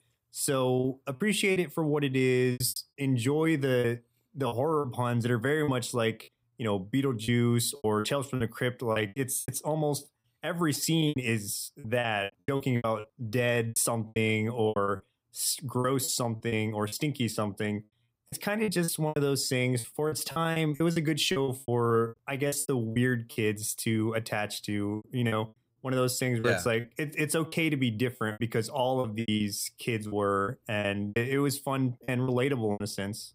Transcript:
So appreciate it for what it is. Enjoy the. The horror puns that are very much like you know Beetlejuice or Tales from the Crypt, like it's it's almost every scene is that joking about dead something or gross something or stinky something. It's kind of just one of those things for its time. It was a good show for I guess the weird kids to attach to. You know, one of those things where yeah. it's like it, it's okay to be different because all of these kids were, and it, it was fun and relatable in a sense